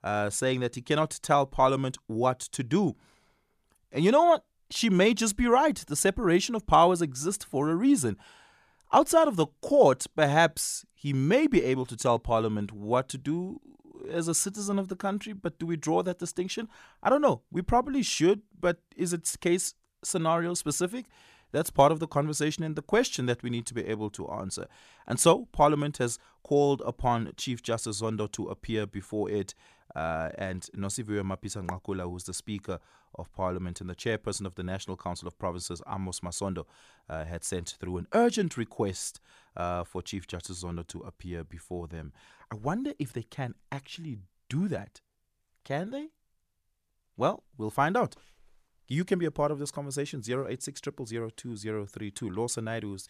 saying that he cannot tell Parliament what to do. And you know what? She may just be right. The separation of powers exists for a reason. Outside of the court, perhaps he may be able to tell Parliament what to do as a citizen of the country, but do we draw that distinction? I don't know. We probably should, but is it case scenario specific? that's part of the conversation and the question that we need to be able to answer. and so parliament has called upon chief justice zondo to appear before it. Uh, and nosivire mapisa who's the speaker of parliament and the chairperson of the national council of provinces, amos masondo, uh, had sent through an urgent request uh, for chief justice zondo to appear before them. i wonder if they can actually do that. can they? well, we'll find out. You can be a part of this conversation zero eight six triple zero two zero three two. Lawson Naid, is